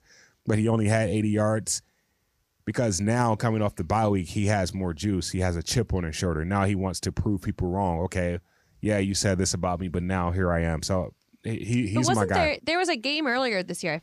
But he only had 80 yards because now coming off the bye week, he has more juice. He has a chip on his shoulder. Now he wants to prove people wrong. Okay. Yeah, you said this about me, but now here I am. So he, he's my guy. There, there was a game earlier this year I